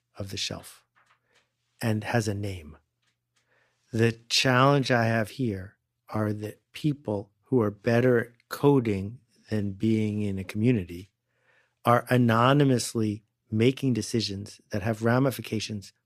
the shelf and has a name the challenge i have here are that people who are better at coding than being in a community are anonymously making decisions that have ramifications